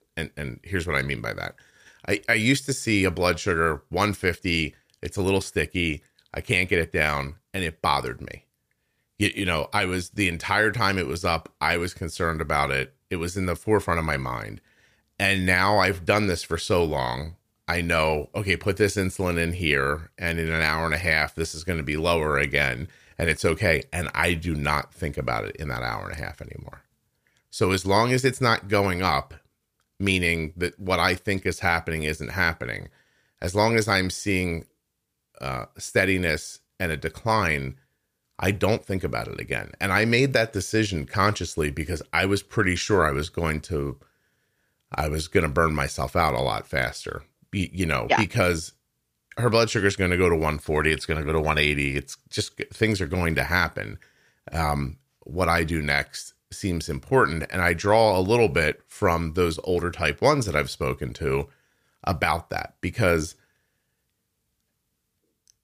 And and here's what I mean by that. I, I used to see a blood sugar 150. It's a little sticky. I can't get it down. And it bothered me. You, you know, I was the entire time it was up, I was concerned about it. It was in the forefront of my mind. And now I've done this for so long. I know, okay, put this insulin in here, and in an hour and a half, this is going to be lower again and it's okay and i do not think about it in that hour and a half anymore so as long as it's not going up meaning that what i think is happening isn't happening as long as i'm seeing uh, steadiness and a decline i don't think about it again and i made that decision consciously because i was pretty sure i was going to i was going to burn myself out a lot faster you know yeah. because her blood sugar is going to go to 140. It's going to go to 180. It's just things are going to happen. Um, what I do next seems important. And I draw a little bit from those older type ones that I've spoken to about that because,